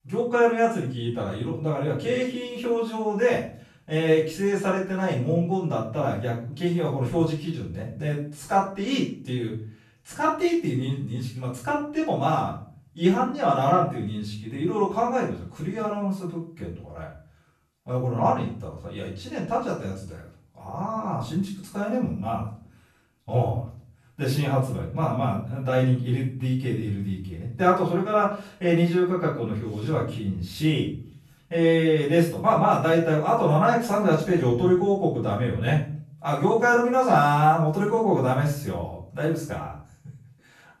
業界のやつに聞いたら,いろだから要は景品表示法で、えー、規制されてない文言だったら逆景品はこの表示基準、ね、で使っていいっていう使っていいっていう認識で、まあ、使ってもまあ違反にはならんという認識でいろいろ考えてました。クリアランス物件とかねあれこれ何言ったら1年経っちゃったやつだよあ新築使えねえもんな。で、新発売。まあまあ、大人気 LDK d k ね。で、あと、それから、えー、二重価格の表示は禁止、えー。ですと。まあまあ、大体、あと738ページ、おとり広告だめよね。あ、業界の皆さん、おとり広告だめっすよ。大丈夫ですか